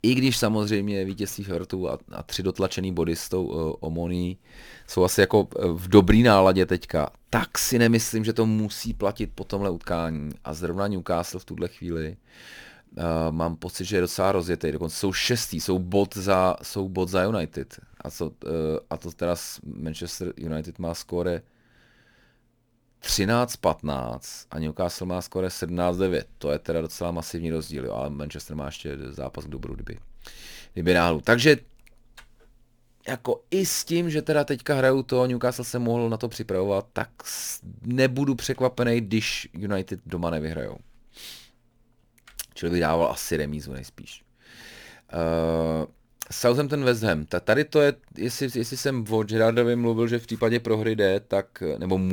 i když samozřejmě vítězství hvertů a, a tři dotlačený body s tou uh, Omoní jsou asi jako v dobrý náladě teďka, tak si nemyslím, že to musí platit po tomhle utkání. A zrovna Newcastle v tuhle chvíli uh, mám pocit, že je docela rozjetý, dokonce jsou šestý, jsou bod za, jsou bod za United. A, co, a to teda Manchester United má skóre 13-15 a Newcastle má skóre 17-9. To je teda docela masivní rozdíl. Jo, ale Manchester má ještě zápas k dobru, kdyby, kdyby náhlu. Takže jako i s tím, že teda teďka hrajou to a Newcastle se mohl na to připravovat, tak nebudu překvapený, když United doma nevyhrajou. Čili bych dával asi remízu nejspíš. Uh, Southampton ten West Ham, tady to je, jestli, jestli jsem o Gerrardově mluvil, že v případě prohry jde, tak, nebo